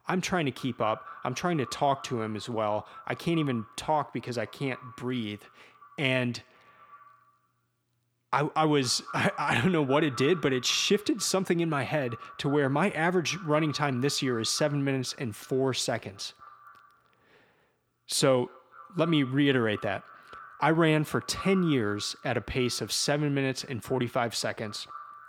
i'm trying to keep up i'm trying to talk to him as well i can't even talk because i can't breathe and i, I was I, I don't know what it did but it shifted something in my head to where my average running time this year is seven minutes and four seconds so let me reiterate that I ran for 10 years at a pace of seven minutes and 45 seconds.